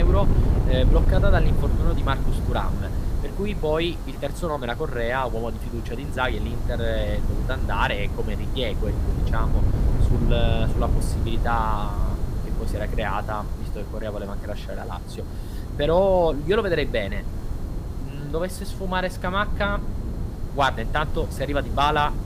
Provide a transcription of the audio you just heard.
eh, bloccata dall'infortunio di Marcos Turam per cui poi il terzo nome era Correa, uomo di fiducia di Inzaghi e l'Inter è dovuta andare come ripiego ecco, diciamo, sul, sulla possibilità che poi si era creata visto che Correa voleva anche lasciare la Lazio però io lo vedrei bene Mh, dovesse sfumare Scamacca guarda intanto se arriva Di Bala